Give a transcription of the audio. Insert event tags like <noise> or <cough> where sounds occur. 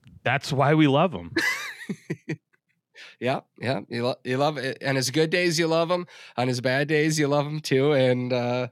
that's why we love him. <laughs> Yeah, yeah. You love you love it. And his good days you love him. On his bad days you love him too. And uh